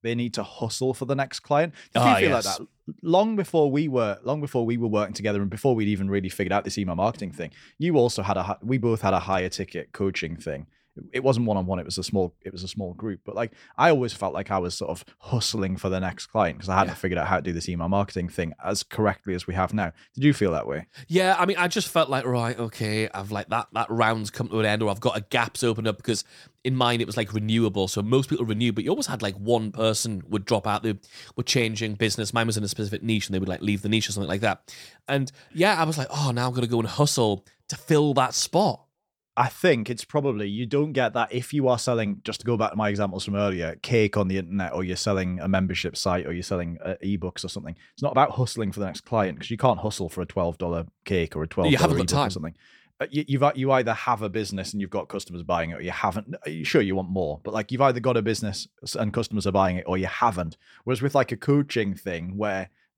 they need to hustle for the next client. You oh, feel yes. like that? Long before we were, long before we were working together, and before we'd even really figured out this email marketing thing, you also had a. We both had a higher ticket coaching thing it wasn't one-on-one. It was a small, it was a small group, but like, I always felt like I was sort of hustling for the next client because I hadn't yeah. figured out how to do this email marketing thing as correctly as we have now. Did you feel that way? Yeah. I mean, I just felt like, right, okay. I've like that, that rounds come to an end or I've got a gaps opened up because in mine, it was like renewable. So most people renew, but you always had like one person would drop out. They were changing business. Mine was in a specific niche and they would like leave the niche or something like that. And yeah, I was like, oh, now I'm going to go and hustle to fill that spot. I think it's probably you don't get that if you are selling just to go back to my examples from earlier cake on the internet or you're selling a membership site or you're selling uh, ebooks or something it's not about hustling for the next client because you can't hustle for a $12 cake or a $12 you have e-book time. or something but you you've, you either have a business and you've got customers buying it or you haven't you sure you want more but like you've either got a business and customers are buying it or you haven't whereas with like a coaching thing where